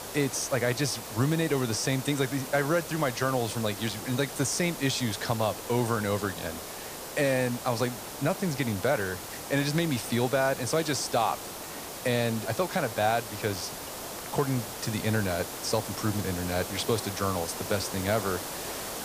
it's like i just ruminate over the same things like i read through my journals from like years and like the same issues come up over and over again and i was like nothing's getting better and it just made me feel bad and so i just stopped and i felt kind of bad because according to the internet self-improvement internet you're supposed to journal it's the best thing ever